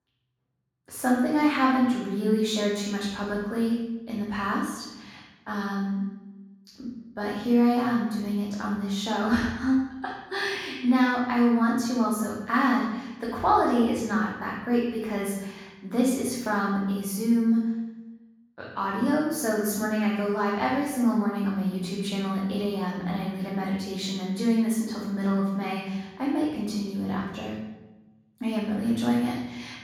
something I haven't really shared too much publicly in the past, um, but here I am doing it on this show. Now, I want to also add the quality is not that great because this is from a Zoom audio. So, this morning I go live every single morning on my YouTube channel at 8 a.m. and I lead a meditation. I'm doing this until the middle of May. I might continue it after. I am really enjoying it.